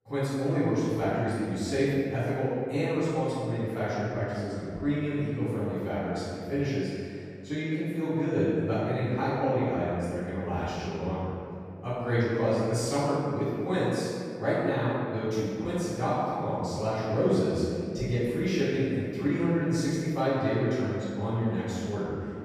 Quince only works with factories that use safe, ethical, and responsible manufacturing practices and premium eco friendly fabrics and finishes so you can feel good about getting high quality items that are gonna last you longer upgrade your closet this summer with Quince. Right now, go to quince.com slash roses to get free shipping and 365-day returns on your next order.